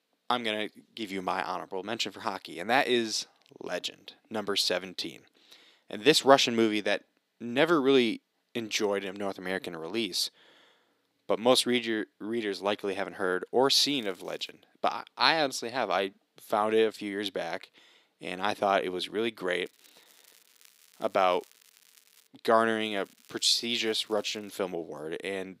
i'm going to give you my honorable mention for hockey and that is legend number 17 and this russian movie that never really enjoyed a north american release but most reader, readers likely haven't heard or seen of legend but i honestly have i found it a few years back and i thought it was really great about garnering a prestigious russian film award and